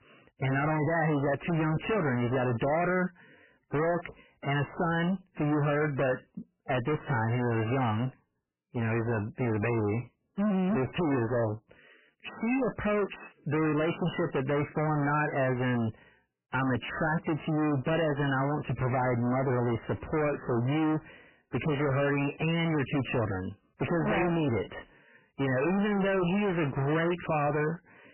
And not only that, he's got two young children. He's got a daughter, Brooke, and a son who you heard, but at this time he was young. You know, he's a, he was a baby, mm-hmm. he was two years old. She approached the relationship that they formed not as in, I'm attracted to you, but as in, I want to provide motherly support for you. Because you're hurting and your two children because right. they need it. You know, even though he is a great father